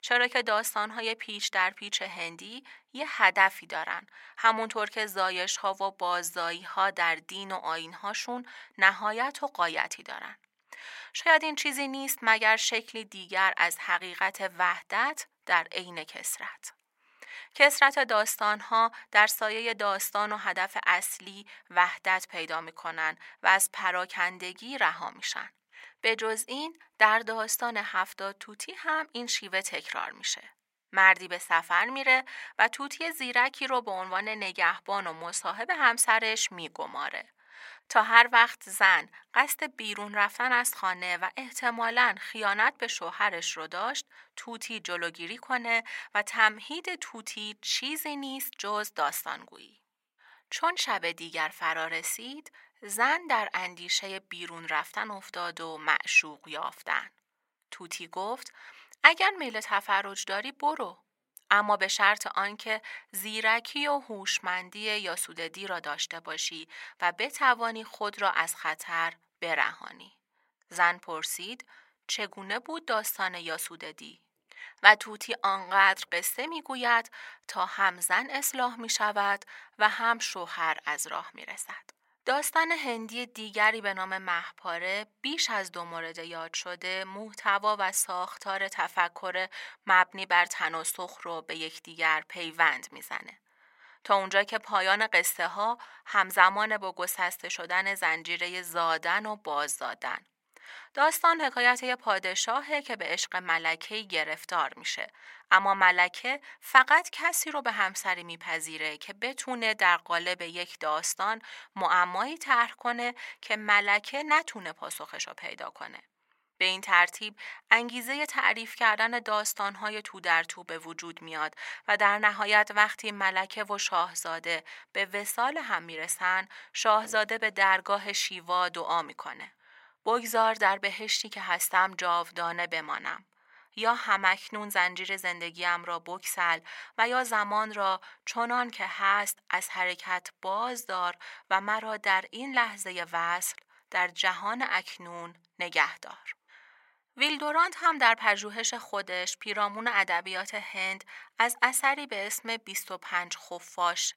چرا که داستانهای پیچ در پیچ هندی یه هدفی دارن همونطور که زایش ها و بازدائی ها در دین و آین هاشون نهایت و قایتی دارن شاید این چیزی نیست مگر شکلی دیگر از حقیقت وحدت در عین کسرت کسرت داستان ها در سایه داستان و هدف اصلی وحدت پیدا می کنن و از پراکندگی رها می شن. به جز این در داستان هفتاد توتی هم این شیوه تکرار میشه. مردی به سفر میره و توتی زیرکی رو به عنوان نگهبان و مصاحب همسرش میگماره. تا هر وقت زن قصد بیرون رفتن از خانه و احتمالا خیانت به شوهرش رو داشت توتی جلوگیری کنه و تمهید توتی چیزی نیست جز داستانگویی. چون شب دیگر فرا رسید، زن در اندیشه بیرون رفتن افتاد و معشوق یافتن توتی گفت اگر میل تفرج داری برو اما به شرط آنکه زیرکی و هوشمندی یاسوددی را داشته باشی و بتوانی خود را از خطر برهانی زن پرسید چگونه بود داستان یاسوددی و توتی آنقدر قصه میگوید تا هم زن اصلاح می شود و هم شوهر از راه میرسد داستان هندی دیگری به نام محپاره بیش از دو مورد یاد شده محتوا و ساختار تفکر مبنی بر تناسخ رو به یکدیگر پیوند میزنه تا اونجا که پایان قصه ها همزمان با گسسته شدن زنجیره زادن و باز زادن. داستان حکایت یه پادشاهه که به عشق ملکه گرفتار میشه اما ملکه فقط کسی رو به همسری میپذیره که بتونه در قالب یک داستان معمایی طرح کنه که ملکه نتونه پاسخش را پیدا کنه. به این ترتیب انگیزه تعریف کردن داستانهای تو در تو به وجود میاد و در نهایت وقتی ملکه و شاهزاده به وسال هم میرسن شاهزاده به درگاه شیوا دعا میکنه. بگذار در بهشتی که هستم جاودانه بمانم. یا همکنون زنجیر زندگیم هم را بکسل و یا زمان را چنان که هست از حرکت بازدار و مرا در این لحظه وصل در جهان اکنون نگهدار. ویلدورانت هم در پژوهش خودش پیرامون ادبیات هند از اثری به اسم 25 خفاش